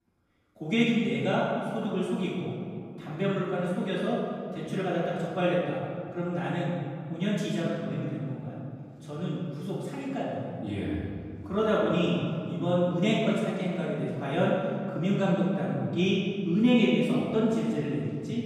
고객인 내가 소득을 속이고 담배 물건을 속여서 대출을 받았다가 적발됐다 그럼 나는 (5년치) 이자만 더 내면 되는 건가요 저는 구속 사기감이에요 예 그러다보니 이번 은행권 사기행각에 대해서 과연 금융감독당국이 은행에 대해서 어떤 제재를 내릴지